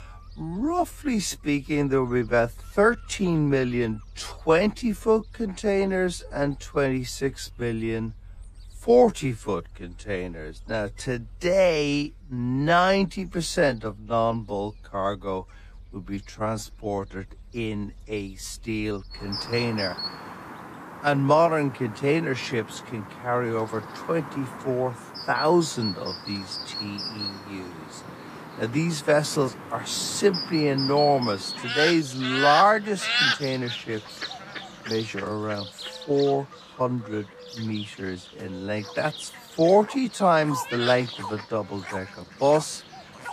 Roughly speaking, there will be about 13 million 20 foot containers and 26 million. 40 foot containers. Now, today, 90% of non bulk cargo will be transported in a steel container. And modern container ships can carry over 24,000 of these TEUs. Now, these vessels are simply enormous. Today's largest container ships measure around 400 metres in length. That's 40 times the length of a double decker bus